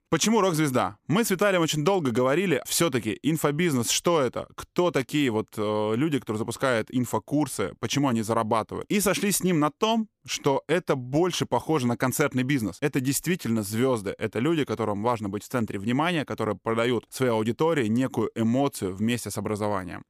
Почему рок звезда? Мы с Виталием очень долго говорили, все-таки инфобизнес, что это, кто такие вот э, люди, которые запускают инфокурсы, почему они зарабатывают. И сошли с ним на том, что это больше похоже на концертный бизнес. Это действительно звезды. Это люди, которым важно быть в центре внимания, которые продают своей аудитории некую эмоцию вместе с образованием.